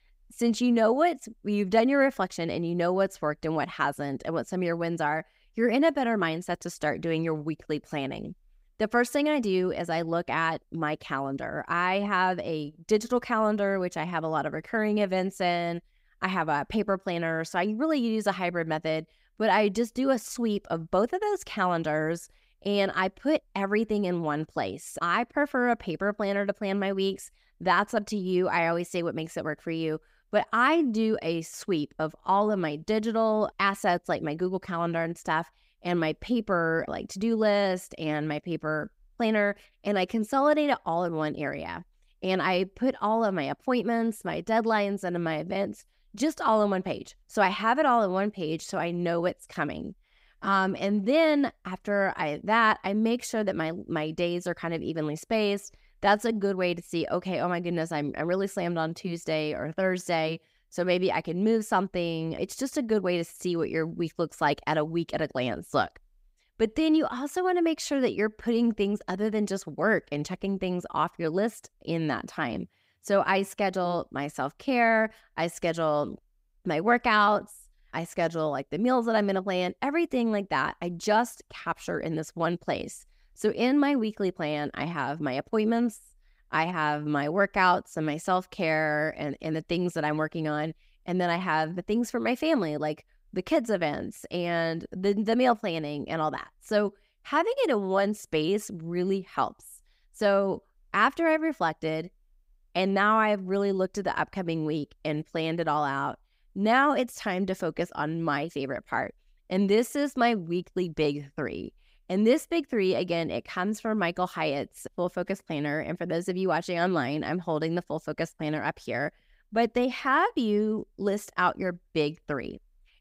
Since you know what's, you've done your reflection and you know what's worked and what hasn't, and what some of your wins are, you're in a better mindset to start doing your weekly planning. The first thing I do is I look at my calendar. I have a digital calendar, which I have a lot of recurring events in. I have a paper planner. So I really use a hybrid method, but I just do a sweep of both of those calendars and I put everything in one place. I prefer a paper planner to plan my weeks. That's up to you. I always say what makes it work for you, but I do a sweep of all of my digital assets, like my Google Calendar and stuff. And my paper, like to do list and my paper planner, and I consolidate it all in one area. And I put all of my appointments, my deadlines, and my events just all in one page. So I have it all in one page. So I know what's coming. Um, and then after I, that, I make sure that my, my days are kind of evenly spaced. That's a good way to see okay, oh my goodness, I'm I really slammed on Tuesday or Thursday. So, maybe I can move something. It's just a good way to see what your week looks like at a week at a glance. Look. But then you also want to make sure that you're putting things other than just work and checking things off your list in that time. So, I schedule my self care, I schedule my workouts, I schedule like the meals that I'm going to plan, everything like that. I just capture in this one place. So, in my weekly plan, I have my appointments. I have my workouts and my self care and, and the things that I'm working on. And then I have the things for my family, like the kids' events and the, the meal planning and all that. So having it in one space really helps. So after I've reflected and now I've really looked at the upcoming week and planned it all out, now it's time to focus on my favorite part. And this is my weekly big three. And this big three, again, it comes from Michael Hyatt's Full Focus Planner. And for those of you watching online, I'm holding the Full Focus Planner up here, but they have you list out your big three.